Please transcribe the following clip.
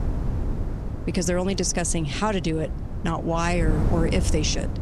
because they're only discussing how to do it not why or, or if they should